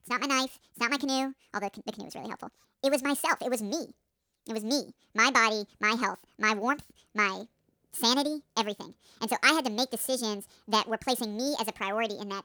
it's not my knife. It's not my canoe, although the canoe was really helpful. It was myself. It was me. It was me. My body, my health, my warmth, my sanity, everything. And so I had to make decisions that were placing me as a priority in that